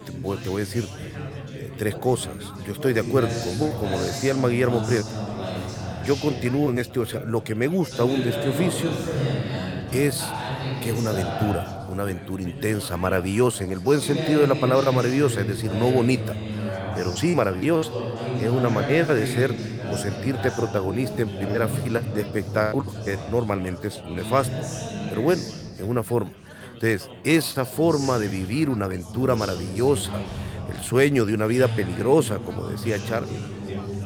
te voy, te voy a decir. Eh, tres cosas. Yo estoy de acuerdo con vos, como lo decía el Maguillermo Prieto. Yo continúo en este oficio. Sea, lo que me gusta aún de este oficio es que es una aventura, una aventura intensa, maravillosa, en el buen sentido de la palabra maravillosa, es decir, no bonita, pero sí maravillosa. Es una manera de ser o sentirte protagonista en primera fila de espectáculos que normalmente son nefastos, pero bueno. En una forma. Entonces, esa forma de vivir una aventura maravillosa, el sueño de una vida peligrosa, como decía Charlie,